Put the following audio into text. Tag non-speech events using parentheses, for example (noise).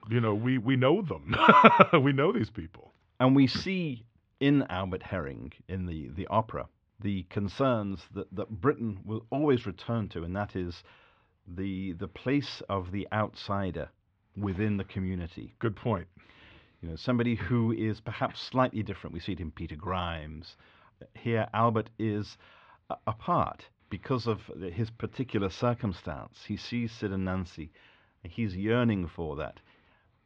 you know we we know them (laughs) we know these people and we see in albert herring in the the opera the concerns that, that britain will always return to and that is the the place of the outsider within the community good point you know somebody who is perhaps slightly different we see it in peter grimes here albert is a apart because of his particular circumstance, he sees sid and nancy. he's yearning for that.